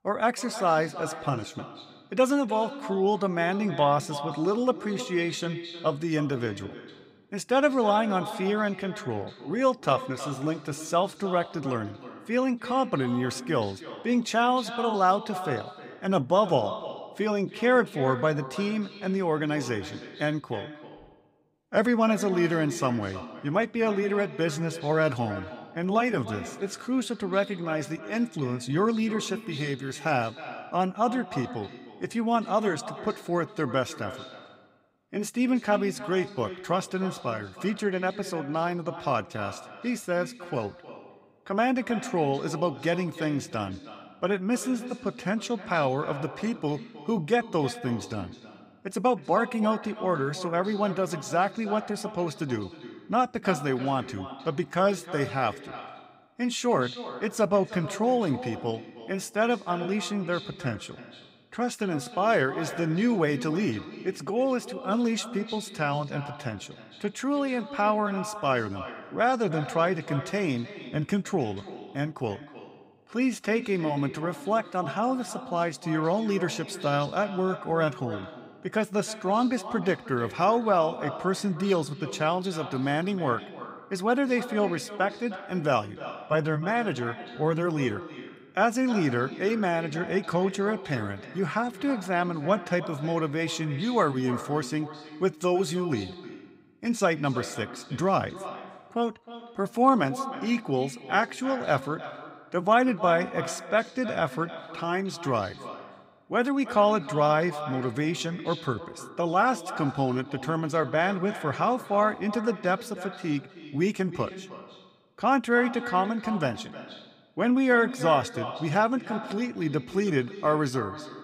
or exercise as punishment. It doesn't involve cruel, demanding bosses with little appreciation of the individual. Instead of relying on fear and control, real toughness is linked to self directed learning, feeling competent in your skills. Being challenged but allowed to fail, and above all, feeling cared for by the team and the organization. End quote. Everyone is a leader in some way. You might be a leader at business or at home. In light of this, it's crucial to recognize the influence your leadership behaviors have on other people if you want others to put forth their best effort. In Stephen Covey's great book, Trust and Inspire, featured in Episode 9 of the podcast, he says, quote, Command and control is about getting things done. But it misses the potential power of the people who get those things done. It's about barking out the order so everyone does exactly what they're supposed to do, not because they want to, but because they have to. In short, it's about controlling people instead of unleashing their potential. Trust and inspire is the new way to lead. Its goal is to unleash people's talent and potential, to truly empower and inspire them, rather than try to contain and control them. End quote. Please take a moment to reflect on how this applies to your own leadership style at work or at home. Because the strongest predictor of how well a person deals with the challenges of demanding work is whether they feel respected and valued by their manager or their leader. As a leader, a manager, a coach, or a parent, you have to examine what type of motivation you are reinforcing with those you lead. Insight number six drive. Quote, performance equals actual effort. Divided by expected effort times drive. Whether we call it drive, motivation, or purpose, the last component determines our bandwidth for how far into the depths of fatigue we can push. Contrary to common convention, when we are exhausted, we haven't completely depleted our reserves.